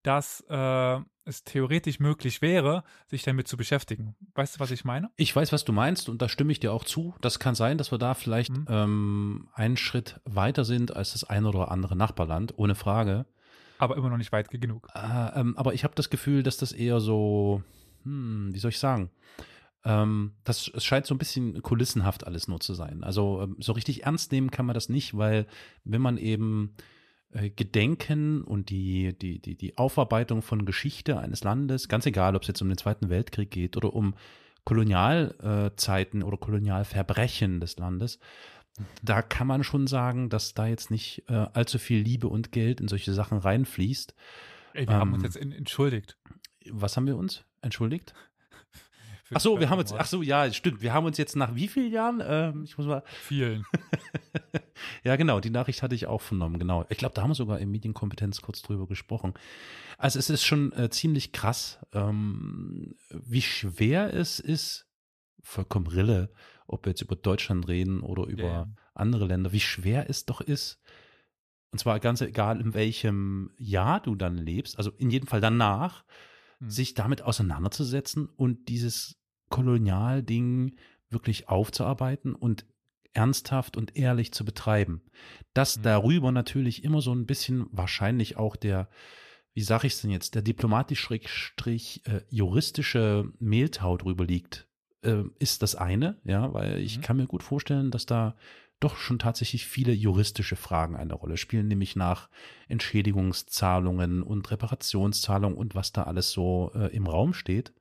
dass, äh, es theoretisch möglich wäre, sich damit zu beschäftigen. Weißt du, was ich meine? Ich weiß, was du meinst, und da stimme ich dir auch zu. Das kann sein, dass wir da vielleicht mhm. ähm, einen Schritt weiter sind als das ein oder andere Nachbarland, ohne Frage. Aber immer noch nicht weit genug. Äh, ähm, aber ich habe das Gefühl, dass das eher so, hm, wie soll ich sagen, ähm, das es scheint so ein bisschen Kulissenhaft alles nur zu sein. Also ähm, so richtig ernst nehmen kann man das nicht, weil wenn man eben gedenken und die die die die Aufarbeitung von Geschichte eines Landes, ganz egal ob es jetzt um den Zweiten Weltkrieg geht oder um Kolonialzeiten oder Kolonialverbrechen des Landes. Da kann man schon sagen, dass da jetzt nicht allzu viel Liebe und Geld in solche Sachen reinfließt. Ey, wir haben ähm, uns jetzt in, entschuldigt. Was haben wir uns entschuldigt? ach so, wir haben jetzt ach so, ja, stimmt, wir haben uns jetzt nach wie vielen Jahren, äh, ich muss mal. Vielen. ja, genau, die Nachricht hatte ich auch vernommen, genau. Ich glaube, da haben wir sogar im Medienkompetenz kurz drüber gesprochen. Also, es ist schon äh, ziemlich krass, ähm, wie schwer es ist, vollkommen Rille, ob wir jetzt über Deutschland reden oder über ja. andere Länder, wie schwer es doch ist, und zwar ganz egal, in welchem Jahr du dann lebst, also in jedem Fall danach, hm. sich damit auseinanderzusetzen und dieses kolonial wirklich aufzuarbeiten und ernsthaft und ehrlich zu betreiben, dass mhm. darüber natürlich immer so ein bisschen wahrscheinlich auch der, wie sage ich es denn jetzt, der diplomatische äh, Juristische Mehltau drüber liegt, äh, ist das eine, ja, weil ich mhm. kann mir gut vorstellen, dass da doch schon tatsächlich viele juristische Fragen eine Rolle spielen, nämlich nach Entschädigungszahlungen und Reparationszahlungen und was da alles so äh, im Raum steht.